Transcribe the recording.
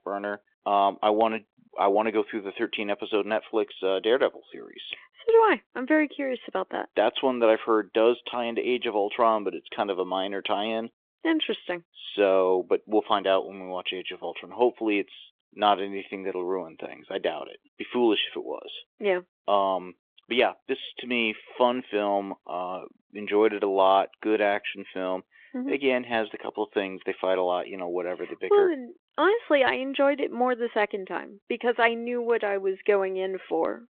burner. Um, I want I want to go through the 13 episode Netflix uh, Daredevil series So do I I'm very curious about that That's one that I've heard does tie into age of Ultron but it's kind of a minor tie-in interesting so but we'll find out when we watch age of Ultron hopefully it's not anything that'll ruin things I doubt it be foolish if it was yeah um but yeah this to me fun film uh enjoyed it a lot good action film mm-hmm. again has a couple of things they fight a lot you know whatever the bicker. Well, then- Honestly, I enjoyed it more the second time because I knew what I was going in for.